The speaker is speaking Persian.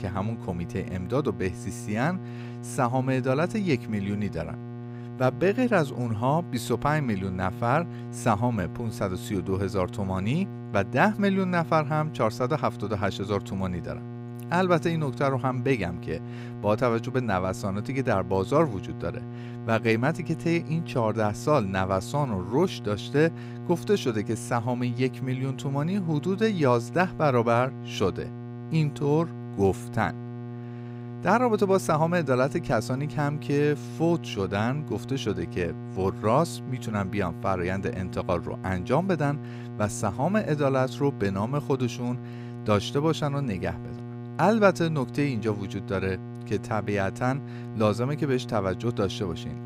همون کمیته امداد و بهزیستیان سهام ادالت یک میلیونی دارن و بغیر از اونها 25 میلیون نفر سهام 532 هزار تومانی و 10 میلیون نفر هم 478 هزار تومانی دارن. البته این نکته رو هم بگم که با توجه به نوساناتی که در بازار وجود داره و قیمتی که طی این 14 سال نوسان و رشد داشته گفته شده که سهام یک میلیون تومانی حدود 11 برابر شده اینطور گفتن در رابطه با سهام عدالت کسانی که هم که فوت شدن گفته شده که وراس میتونن بیان فرایند انتقال رو انجام بدن و سهام عدالت رو به نام خودشون داشته باشن و نگه بدن البته نکته اینجا وجود داره که طبیعتا لازمه که بهش توجه داشته باشین